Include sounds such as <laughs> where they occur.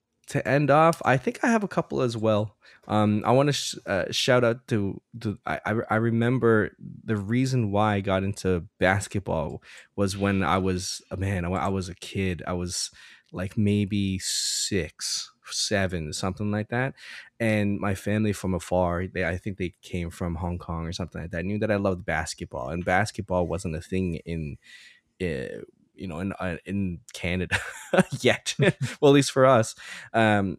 to end off, I think I have a couple as well. Um, I want to sh- uh, shout out to. to I, I, re- I remember the reason why I got into basketball was when I was a man, I was a kid. I was like maybe six, seven, something like that. And my family from afar, they, I think they came from Hong Kong or something like that, knew that I loved basketball. And basketball wasn't a thing in. Uh, you know, in, uh, in Canada <laughs> yet, <laughs> well, at least for us. Um,